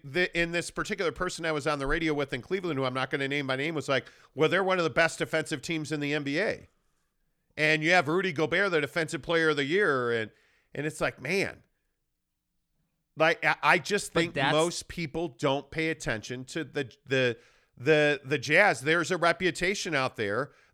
the in this particular person I was on the radio with in Cleveland, who I'm not going to name, my name was like, well, they're one of the best defensive teams in the NBA. And you have Rudy Gobert, the Defensive Player of the Year, and and it's like, man, like I just I think, think most people don't pay attention to the the the the Jazz. There's a reputation out there